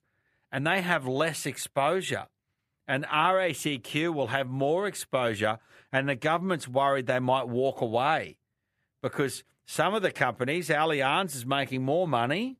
and they have less exposure. And RACQ will have more exposure, and the government's worried they might walk away because some of the companies, Allianz, is making more money,